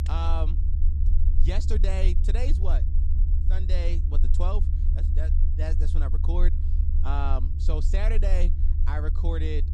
yesterday, today's what? Sunday? What the twelfth? That's that, that's that's when I record. Um, so Saturday. I recorded